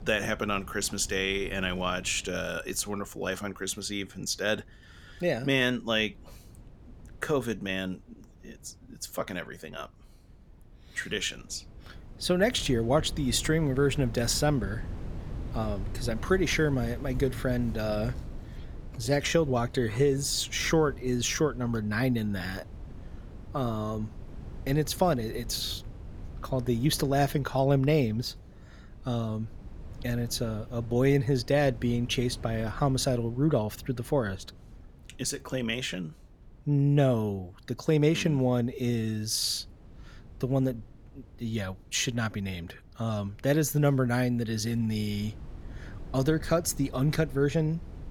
that happened on Christmas Day, and I watched uh, It's a Wonderful Life on Christmas Eve instead. Yeah, man, like COVID, man, it's it's fucking everything up traditions so next year watch the streaming version of december because um, i'm pretty sure my my good friend uh zach schildwachter his short is short number nine in that um and it's fun it, it's called they used to laugh and call him names um, and it's a a boy and his dad being chased by a homicidal rudolph through the forest is it claymation no the claymation mm-hmm. one is the one that yeah should not be named um that is the number nine that is in the other cuts the uncut version